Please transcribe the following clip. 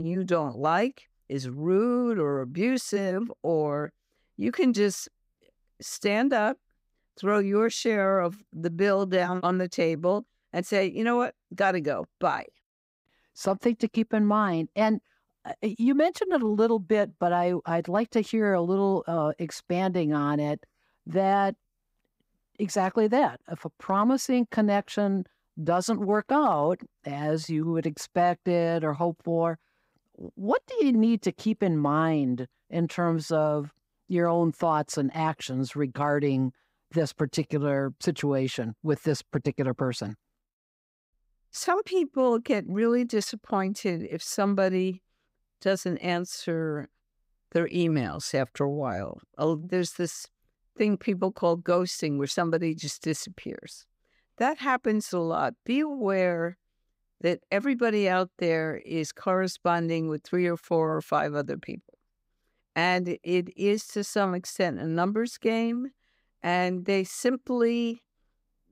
you don't like is rude or abusive, or you can just stand up, throw your share of the bill down on the table, and say, you know what, gotta go, bye. Something to keep in mind. And you mentioned it a little bit, but I, I'd like to hear a little uh, expanding on it that exactly that. If a promising connection, doesn't work out as you would expect it or hope for. What do you need to keep in mind in terms of your own thoughts and actions regarding this particular situation with this particular person? Some people get really disappointed if somebody doesn't answer their emails after a while. Oh, there's this thing people call ghosting where somebody just disappears. That happens a lot. Be aware that everybody out there is corresponding with three or four or five other people. And it is to some extent a numbers game. And they simply